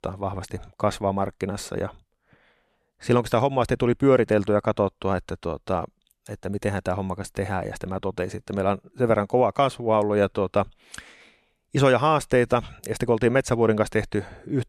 vahvasti kasvaa markkinassa. silloin, kun sitä hommaa tuli pyöritelty ja katsottua, että, tuota, että miten tämä homma tehdään, ja sitten mä totesin, että meillä on sen verran kova kasvua ollut ja tuota, isoja haasteita. Ja sitten kun oltiin Metsävuorin kanssa tehty